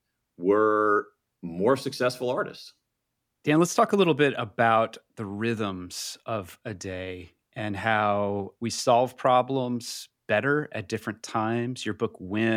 were more successful artists. Dan, let's talk a little bit about the rhythms of a day and how we solve problems better at different times. Your book